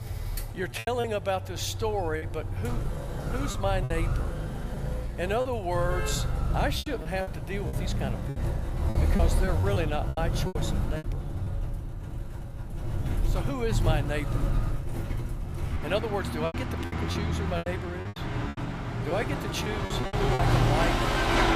You're telling about this story, but who. Who's my neighbor? In other words, I shouldn't have to deal with these kind of people because they're really not my choice of neighbor. So, who is my neighbor? In other words, do I get to pick and choose who my neighbor is? Do I get to choose who I can like